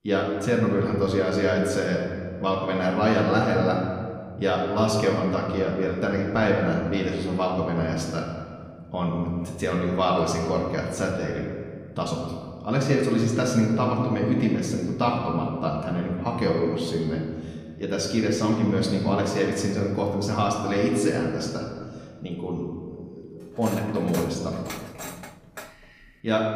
ja Tsernobylhän tosiaan sijaitsee valko rajan lähellä, ja laskeuman takia vielä tänäkin päivänä viidesosa valko on, niin, sit siellä on niin, vaarallisen korkeat säteilytasot. Aleksijevits oli siis tässä niin, tapahtumien ytimessä niin tahtomatta, että hän ei niin, hakeutunut sinne, ja tässä kirjassa onkin myös niin Aleksijevitsin sellainen kohta, missä haastelee itseään tästä niin kuin, äh, onnettomuudesta. Ja